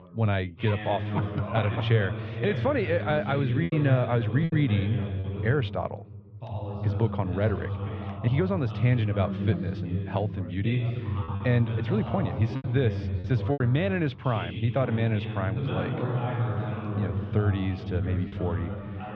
when i get up off of out of a chair and it's funny i, I was reading uh, i was rereading aristotle his book on rhetoric and he goes on this tangent about fitness and health and beauty and it's really poignant. He said this He says, For a man in his prime, and he thought a man in his prime was like, you know, 30s to maybe 40.